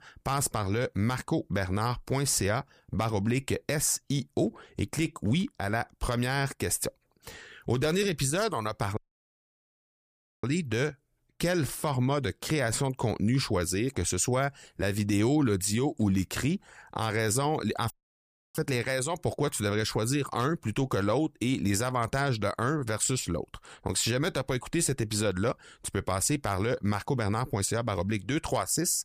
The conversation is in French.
passe par le marcobernard.ca baroblique S-I-O et clique oui à la première question. Au dernier épisode, on a parlé de quel format de création de contenu choisir que ce soit la vidéo l'audio ou l'écrit en raison en fait les raisons pourquoi tu devrais choisir un plutôt que l'autre et les avantages de un versus l'autre donc si jamais tu n'as pas écouté cet épisode là tu peux passer par le marcobernard.ca/236